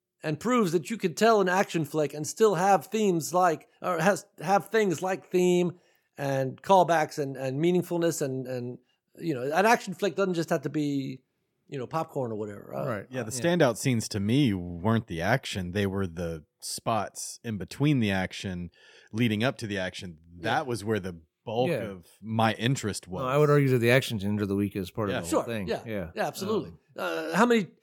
and proves that you could tell an action flick and still have themes like, or has, have things like theme and callbacks and, and meaningfulness and, and, you know, an action flick doesn't just have to be, you know, popcorn or whatever. Right. right. Yeah. The standout yeah. scenes to me weren't the action. They were the spots in between the action leading up to the action. That yeah. was where the, bulk yeah. of my interest was no, i would argue that the action in end of the week is part yeah. of the whole sure. thing. yeah yeah, yeah absolutely um. uh, how many uh,